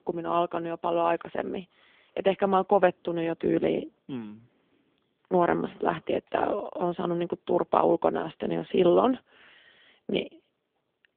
on alkanut jo paljon aikaisemmin. Et ehkä mä oon kovettunut jo tyyliin. Mm. Nuoremmasta lähtien, että o- on saanut niinku turpaa ulkonäöstäni jo silloin. Niin